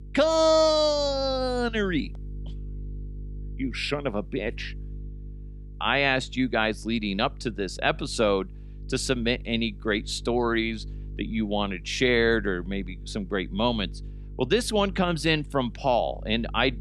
Connery. You son of a bitch. I asked you guys leading up to this episode to submit any great stories that you wanted shared or maybe some great moments. Well, this one comes in from Paul and I